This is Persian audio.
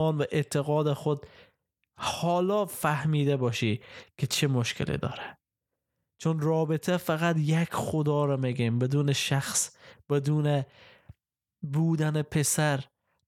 و اعتقاد خود حالا فهمیده باشی که چه مشکلی داره چون رابطه فقط یک خدا رو میگیم بدون شخص بدون بودن پسر